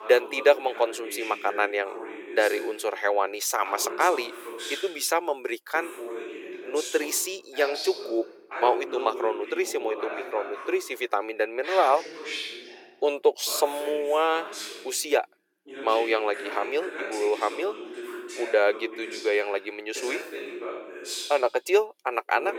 dan tidak mengkonsumsi makanan yang dari unsur hewani sama sekali, itu bisa memberikan nutrisi yang cukup, mau itu makronutrisi, mau itu mikronutrisi, vitamin dan mineral, untuk semua usia, mau yang lagi hamil, ibu hamil, udah gitu juga yang lagi menyusui, anak kecil, anak-anak,